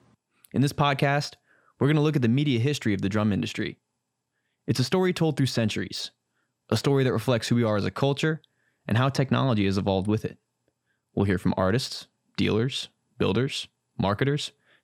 In this podcast, we're going to look at the media history of the drum industry. It's a story told through centuries, a story that reflects who we are as a culture and how technology has evolved with it. We'll hear from artists, dealers, builders, marketers,